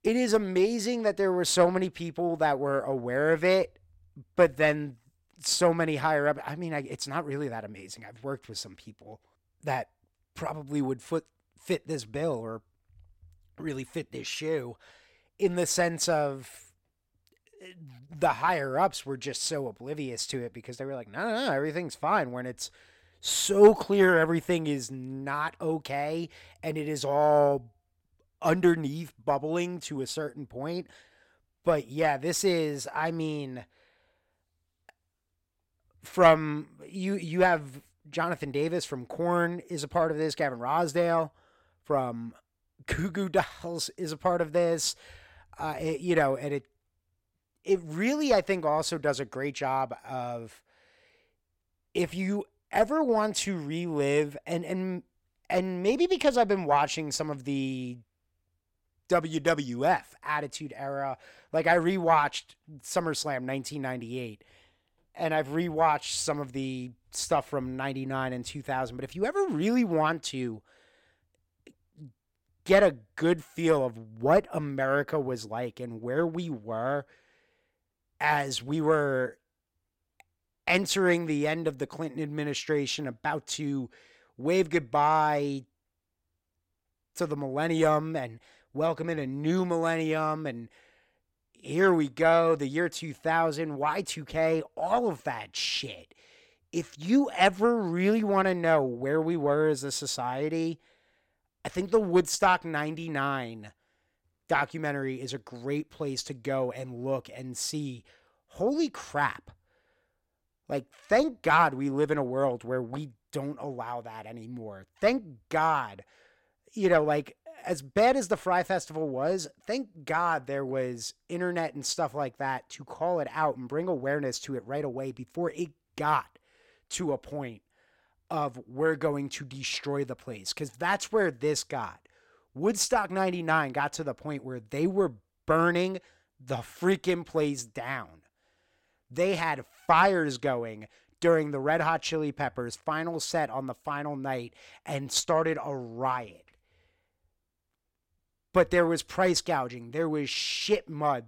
it is amazing that there were so many people that were aware of it but then so many higher up i mean it's not really that amazing i've worked with some people that probably would foot fit this bill or really fit this shoe in the sense of the higher ups were just so oblivious to it because they were like no no no everything's fine when it's so clear everything is not okay and it is all underneath bubbling to a certain point but yeah this is i mean from you you have Jonathan Davis from Corn is a part of this. Gavin Rosdale from Goo Dolls is a part of this. Uh, it, you know, and it it really, I think also does a great job of if you ever want to relive and and and maybe because I've been watching some of the WWF attitude era, like I rewatched summerslam nineteen ninety eight. And I've rewatched some of the stuff from 99 and 2000. But if you ever really want to get a good feel of what America was like and where we were as we were entering the end of the Clinton administration, about to wave goodbye to the millennium and welcome in a new millennium and here we go, the year 2000, Y2K, all of that shit. If you ever really want to know where we were as a society, I think the Woodstock 99 documentary is a great place to go and look and see. Holy crap. Like, thank God we live in a world where we don't allow that anymore. Thank God, you know, like, as bad as the Fry Festival was, thank God there was internet and stuff like that to call it out and bring awareness to it right away before it got to a point of we're going to destroy the place. Because that's where this got Woodstock 99 got to the point where they were burning the freaking place down. They had fires going during the Red Hot Chili Peppers final set on the final night and started a riot. But there was price gouging. There was shit mud.